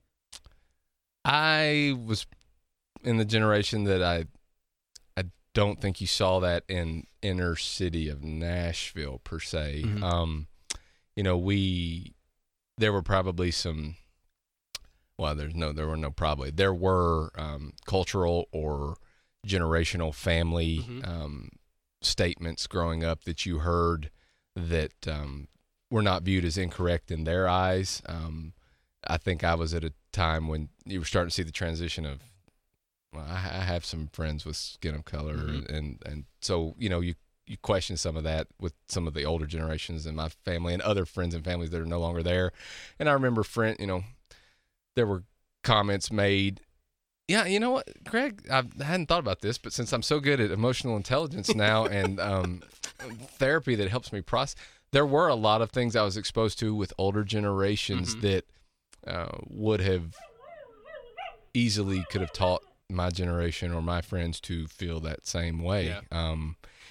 I was in the generation that I I don't think you saw that in inner city of Nashville per se. Mm-hmm. Um, you know, we there were probably some. Well, there's no. There were no probably. There were um, cultural or generational family mm-hmm. um, statements growing up that you heard that. Um, were not viewed as incorrect in their eyes. Um, I think I was at a time when you were starting to see the transition of. well, I have some friends with skin of color, mm-hmm. and and so you know you you question some of that with some of the older generations in my family and other friends and families that are no longer there. And I remember friend, you know, there were comments made. Yeah, you know what, Greg, I've, I hadn't thought about this, but since I'm so good at emotional intelligence now and um, therapy that helps me process. There were a lot of things I was exposed to with older generations mm-hmm. that uh, would have easily could have taught my generation or my friends to feel that same way. Yeah. Um,